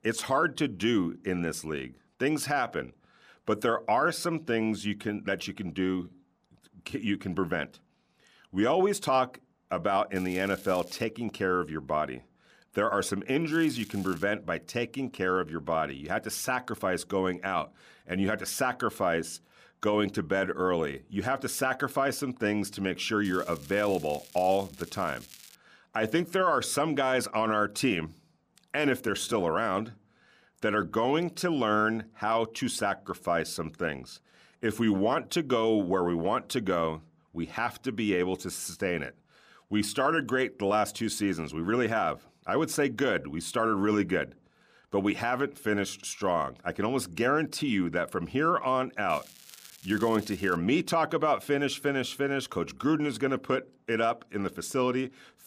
It's hard to do in this league, things happen, but there are some things you can, that you can do, you can prevent. We always talk about in the NFL taking care of your body. There are some injuries you can prevent by taking care of your body. You have to sacrifice going out and you have to sacrifice going to bed early. You have to sacrifice some things to make sure you're available all the time. I think there are some guys on our team, and if they're still around, that are going to learn how to sacrifice some things. If we want to go where we want to go, we have to be able to sustain it. We started great the last two seasons. We really have. I would say good. We started really good. But we haven't finished strong. I can almost guarantee you that from here on out, you're going to hear me talk about finish, finish, finish. Coach Gruden is going to put it up in the facility